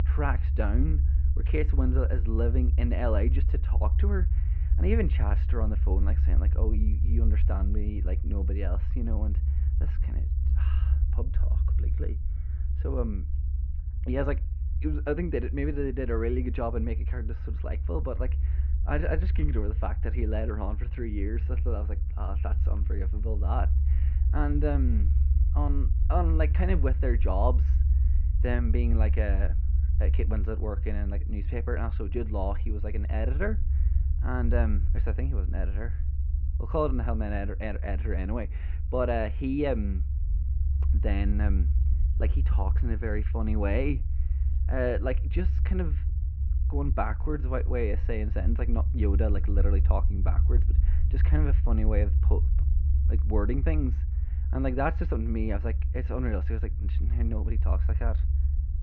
tracks down where Casey Winslet is living in LA just to talk to her and he even chats to her on the phone, like saying, like, oh you you understand me like nobody else, you know, and this kind of ugh, pub talk completely. So um he has like it was, I think they did maybe they did a really good job in making characters so dislikeful, but like, I, I just just not over the fact that he led her on for three years. So I, thought, I was like, oh, that's unforgivable. That, and um, on on like kind of with their jobs, them being like a, a Kate Winslet working in like a newspaper, and also Jude Law. He was like an editor, and um, so I think he was an editor. We'll call it an Hellman ed- ed- editor anyway. But uh, he um, then um, like he talks in a very funny way. Uh, like just kind of going backwards the way of saying sentence. like not Yoda, like literally talking backwards, but just kind of a funny way of po- po- like wording things, and like that's just something to me. I was like, it's unreal. I was like, nobody talks like that.